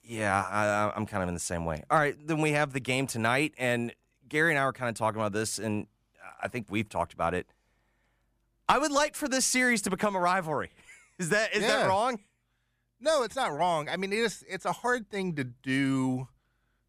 Yeah, I, I'm kind of in the same way. All right, then we have the game tonight, and Gary and I were kind of talking about this, and I think we've talked about it. I would like for this series to become a rivalry. Is that is yeah. that wrong? No, it's not wrong. I mean, it is. It's a hard thing to do.